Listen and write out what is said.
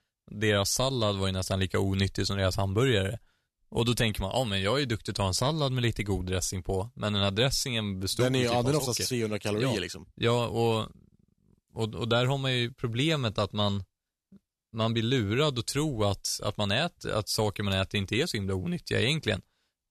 deras sallad var ju nästan lika onyttig som deras hamburgare. Och då tänker man, ja ah, men jag är ju duktig att ta en sallad med lite god dressing på, men den här dressingen består av Den är ju ja, alltså 300 kalorier ja. liksom. Ja, och, och, och där har man ju problemet att man, man blir lurad och tror att tro att, att saker man äter inte är så himla onyttiga egentligen.